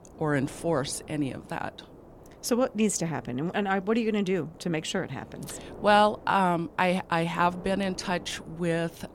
or enforce any of that. So, what needs to happen, and what are you going to do to make sure it happens? Well, um, I I have been in touch with